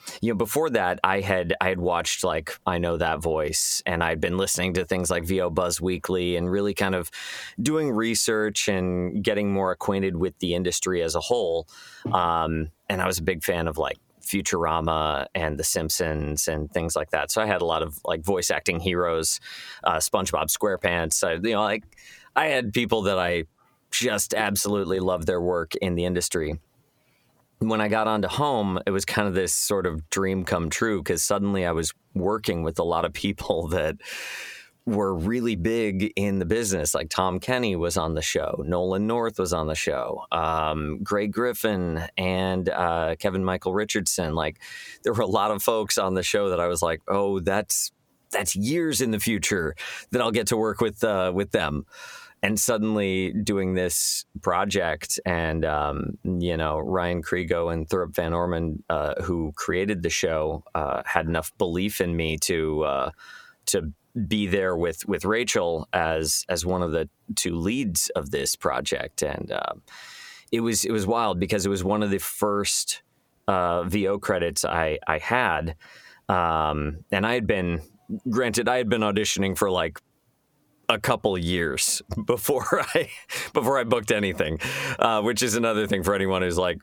you know, before that, I had I had watched like I know that voice, and I'd been listening to things like Vo Buzz Weekly, and really kind of doing research and getting more acquainted with the industry as a whole um and i was a big fan of like futurama and the simpsons and things like that so i had a lot of like voice acting heroes uh spongebob squarepants i you know like i had people that i just absolutely loved their work in the industry when i got onto home it was kind of this sort of dream come true because suddenly i was working with a lot of people that were really big in the business. Like Tom Kenny was on the show. Nolan North was on the show. Um Greg Griffin and uh, Kevin Michael Richardson. Like there were a lot of folks on the show that I was like, oh, that's that's years in the future that I'll get to work with uh, with them. And suddenly doing this project and um, you know, Ryan Kriego and Thurup van Orman, uh, who created the show, uh, had enough belief in me to uh to be there with with Rachel as as one of the two leads of this project. And uh, it was it was wild because it was one of the first uh VO credits I I had. Um and I had been granted, I had been auditioning for like a couple years before I before I booked anything. Uh which is another thing for anyone who's like